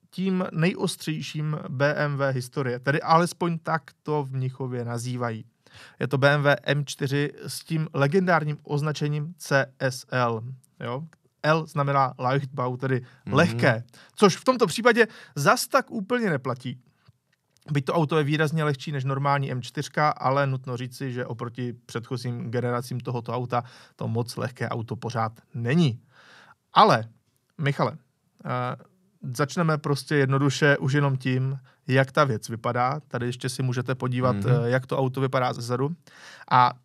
tím nejostřejším BMW historie. Tedy alespoň tak to v Mnichově nazývají. Je to BMW M4 s tím legendárním označením CSL. Jo? L znamená Leichtbau, tedy lehké. Mm-hmm. Což v tomto případě zas tak úplně neplatí. Byť to auto je výrazně lehčí než normální M4, ale nutno říci, že oproti předchozím generacím tohoto auta to moc lehké auto pořád není. Ale, Michale, začneme prostě jednoduše už jenom tím, jak ta věc vypadá. Tady ještě si můžete podívat, mm-hmm. jak to auto vypadá ze zadu. A